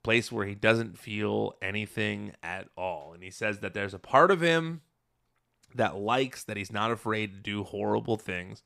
place where he doesn't feel anything at all. And he says that there's a part of him. That likes that he's not afraid to do horrible things.